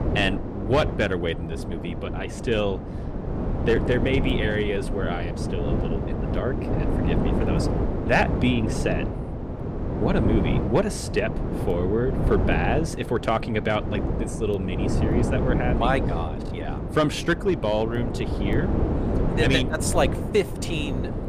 And what better way than this movie? But I still there there may be areas where I am still a little in the dark, and forgive me for mm-hmm. those. That being said. What a movie. What a step forward for Baz if we're talking about like this little mini series that we're having. My god, yeah. From Strictly Ballroom to here, th- I th- mean, that's like